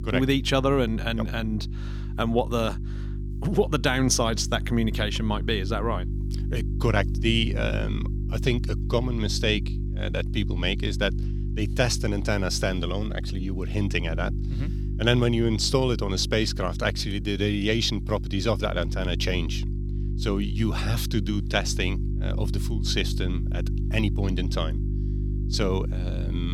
Correct. with each other and and, yep. and, and what the what the downsides to that communication might be is that right uh, correct the um, I think a common mistake uh, that people make is that they test an antenna standalone actually, you were hinting at that, mm-hmm. and then when you install it on a spacecraft, actually the radiation properties of that antenna change, so you have to do testing uh, of the full system at any point in time, so um,